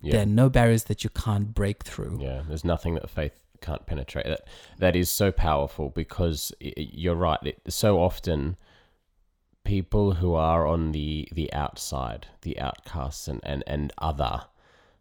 Yeah. Yep. there are no barriers that you can't break through. yeah there's nothing that the faith can't penetrate that, that is so powerful because it, you're right it, so often people who are on the, the outside, the outcasts and, and, and other